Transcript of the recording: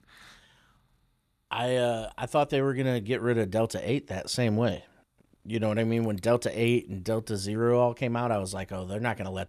i uh i thought they were gonna get rid of delta 8 that same way you know what i mean when delta 8 and delta 0 all came out i was like oh they're not gonna